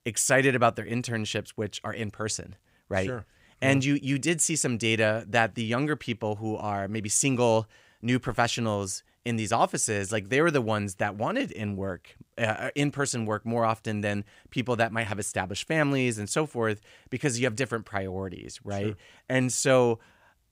excited about their internships which are in person right sure. and yeah. you you did see some data that the younger people who are maybe single new professionals in these offices like they were the ones that wanted in work uh, in person work more often than people that might have established families and so forth because you have different priorities right sure. and so